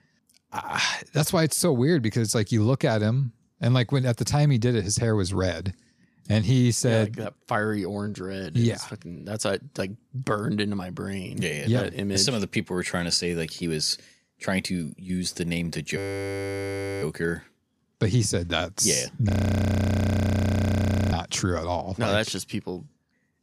uh, that's why it's so weird because it's like you look at him, and like, when at the time he did it, his hair was red, and he said, yeah, like That fiery orange red, yeah, fucking, that's uh, like burned into my brain, yeah, yeah. That yeah. Image. And some of the people were trying to say, like, he was trying to use the name the Joker, but he said, That's yeah. not true at all. No, I'm that's sure. just people,